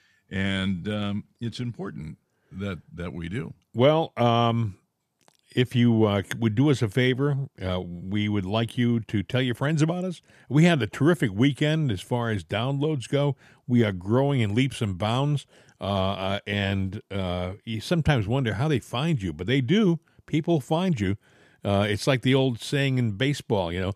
and um, it's important that that we do well um, if you uh, would do us a favor uh, we would like you to tell your friends about us we had a terrific weekend as far as downloads go we are growing in leaps and bounds uh, uh, and uh, you sometimes wonder how they find you but they do people find you uh, it's like the old saying in baseball, you know,